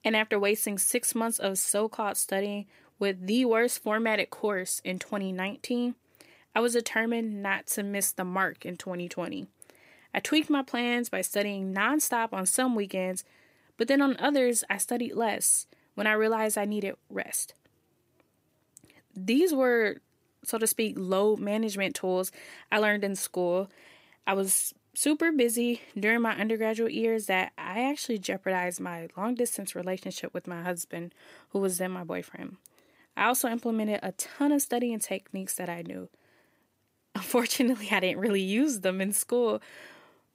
And after wasting six months of so called studying with the worst formatted course in 2019, I was determined not to miss the mark in 2020. I tweaked my plans by studying nonstop on some weekends. But then on others, I studied less when I realized I needed rest. These were, so to speak, low management tools I learned in school. I was super busy during my undergraduate years that I actually jeopardized my long distance relationship with my husband, who was then my boyfriend. I also implemented a ton of studying techniques that I knew. Unfortunately, I didn't really use them in school,